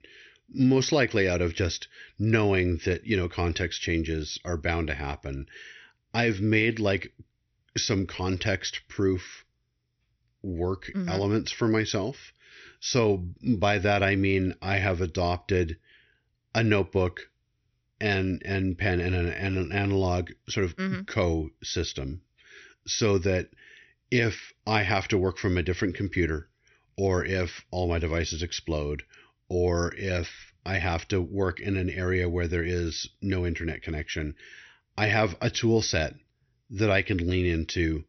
most likely out of just knowing that, you know, context changes are bound to happen. I've made like some context proof work Mm -hmm. elements for myself. So by that, I mean, I have adopted a notebook. And, and pen and an, and an analog sort of mm-hmm. co system so that if i have to work from a different computer or if all my devices explode or if i have to work in an area where there is no internet connection i have a tool set that i can lean into